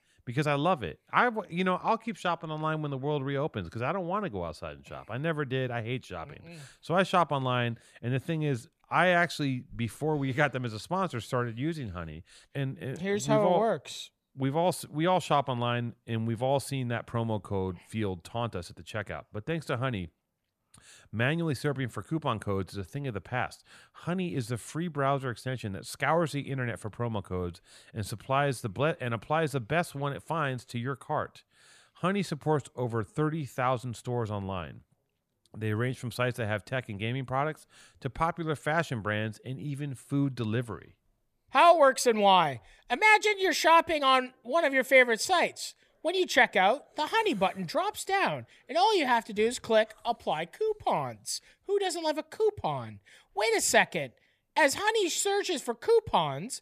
Because I love it. I you know I'll keep shopping online when the world reopens because I don't want to go outside and shop. I never did. I hate shopping. Mm-hmm. So I shop online and the thing is I actually before we got them as a sponsor started using honey and it, here's how it all, works. We've all we all shop online and we've all seen that promo code field taunt us at the checkout. But thanks to honey, Manually serving for coupon codes is a thing of the past. Honey is a free browser extension that scours the internet for promo codes and supplies the ble- and applies the best one it finds to your cart. Honey supports over 30,000 stores online. They range from sites that have tech and gaming products to popular fashion brands and even food delivery. How it works and why? Imagine you're shopping on one of your favorite sites. When you check out, the honey button drops down, and all you have to do is click apply coupons. Who doesn't love a coupon? Wait a second. As honey searches for coupons,